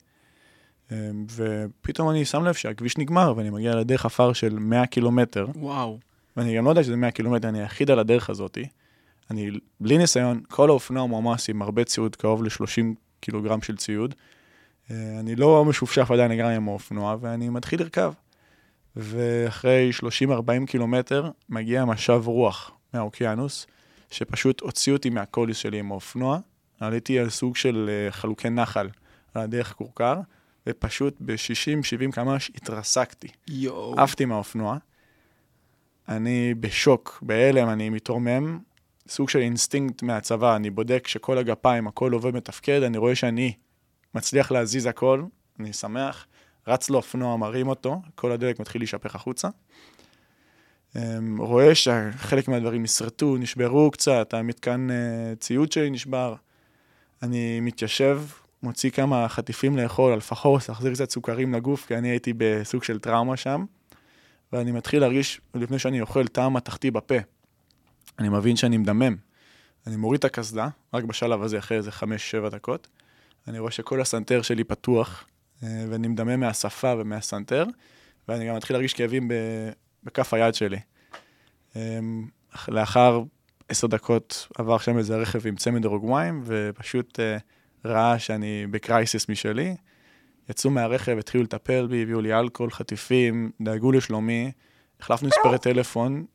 ופתאום אני שם לב שהכביש נגמר ואני מגיע לדרך עפר של 100 קילומטר. וואו. ואני גם לא יודע שזה 100 קילומטר, אני אחיד על הדרך הזאתי. אני בלי ניסיון, כל האופנוע מעומס עם הרבה ציוד, קרוב ל-30 קילוגרם של ציוד. אני לא משופשף עדיין עם האופנוע ואני מתחיל לרכב. ואחרי 30-40 קילומטר מגיע משב רוח מהאוקיינוס, שפשוט הוציא אותי מהקוליס שלי עם האופנוע. עליתי על סוג של חלוקי נחל על הדרך הקורקר. ופשוט ב-60-70 קמיש התרסקתי. יואו. עפתי מהאופנוע. אני בשוק, בהלם, אני מתרומם. סוג של אינסטינקט מהצבא, אני בודק שכל הגפיים הכל עובד מתפקד, אני רואה שאני מצליח להזיז הכל, אני שמח. רץ לאופנוע, מרים אותו, כל הדלק מתחיל להישפך החוצה. רואה שחלק מהדברים נסרטו, נשברו קצת, המתקן ציוד שלי נשבר. אני מתיישב. מוציא כמה חטיפים לאכול, על פחוס, להחזיר קצת סוכרים לגוף, כי אני הייתי בסוג של טראומה שם. ואני מתחיל להרגיש, לפני שאני אוכל, טעם מתחתי בפה. אני מבין שאני מדמם. אני מוריד את הקסדה, רק בשלב הזה אחרי איזה חמש, שבע דקות. אני רואה שכל הסנטר שלי פתוח, ואני מדמם מהשפה ומהסנטר, ואני גם מתחיל להרגיש כאבים בכף היד שלי. לאחר עשר דקות עבר שם איזה רכב עם צמד דרוג ויים, ופשוט... ראה שאני בקרייסיס משלי. יצאו מהרכב, התחילו לטפל בי, הביאו לי אלכוהול, חטיפים, דאגו לשלומי, החלפנו מספרי טלפון,